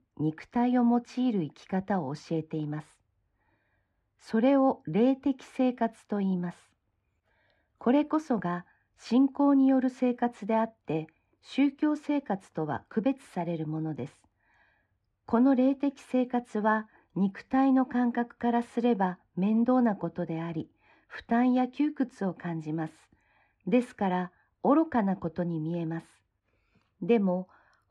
肉体を用いる生き方を教えています。それを霊的生活と言います。これこそが信仰による生活であって宗教生活とは区別されるものです。この霊的生活は肉体の感覚からすれば面倒なことであり、負担や窮屈を感じます。ですから愚かなことに見えます。でも